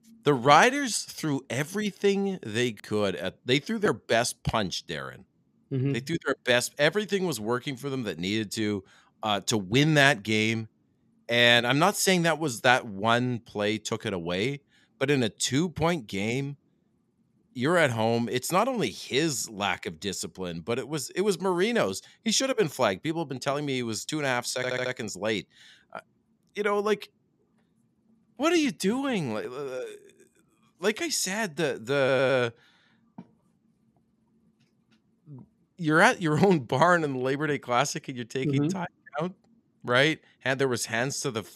the riders threw everything they could at, they threw their best punch, Darren. Mm-hmm. They threw their best, everything was working for them that needed to uh, to win that game. And I'm not saying that was that one play took it away, but in a two point game, you're at home. It's not only his lack of discipline, but it was it was Marino's. He should have been flagged. People have been telling me he was two and a half seconds late. Uh, you know, like what are you doing? Like, like I said, the the you're at your own barn in the Labor Day Classic, and you're taking mm-hmm. time. Right. Had there was hands to the